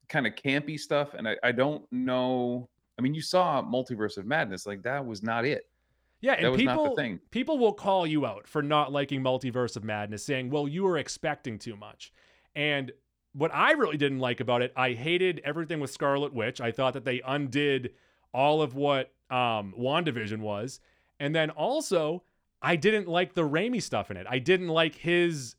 kind of campy stuff. And I, I don't know. I mean, you saw multiverse of madness, like that was not it. Yeah, that and was people not the thing. people will call you out for not liking multiverse of madness, saying, Well, you were expecting too much. And what I really didn't like about it, I hated everything with Scarlet Witch. I thought that they undid all of what um, WandaVision was, and then also I didn't like the Raimi stuff in it. I didn't like his